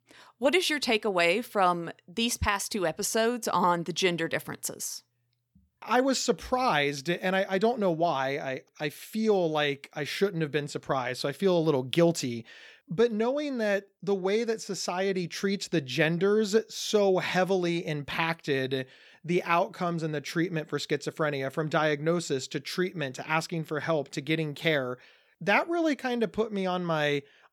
what is your takeaway from these past two episodes on the gender differences? I was surprised, and I, I don't know why. I, I feel like I shouldn't have been surprised. So I feel a little guilty. But knowing that the way that society treats the genders so heavily impacted the outcomes and the treatment for schizophrenia, from diagnosis to treatment to asking for help to getting care, that really kind of put me on my